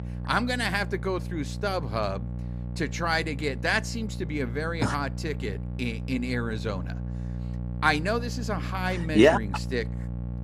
I'm gonna have to go through StubHub. To try to get that seems to be a very hot ticket in, in Arizona. I know this is a high measuring yeah. stick.